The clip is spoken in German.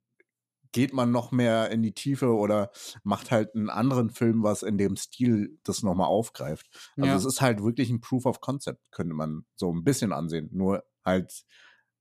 geht man noch mehr in die Tiefe oder macht halt einen anderen Film, was in dem Stil das noch mal aufgreift. Also ja. es ist halt wirklich ein Proof of Concept, könnte man so ein bisschen ansehen, nur halt